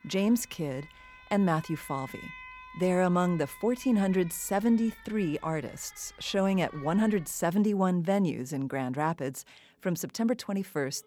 James Kidd, and Matthew Falvey. They are among the 1,473 artists showing at 171 venues in Grand Rapids from September 21st